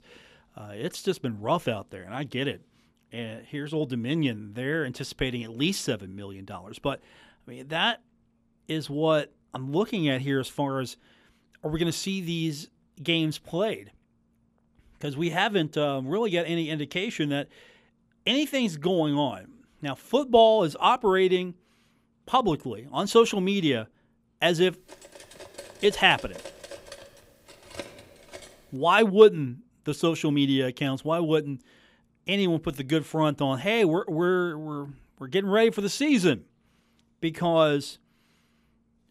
uh, it's just been rough out there. And I get it. And here's Old Dominion. They're anticipating at least $7 million. But I mean, that is what I'm looking at here as far as are we going to see these games played? Because we haven't um, really got any indication that anything's going on. Now football is operating publicly on social media as if it's happening. Why wouldn't the social media accounts why wouldn't anyone put the good front on hey we're we're, we're, we're getting ready for the season because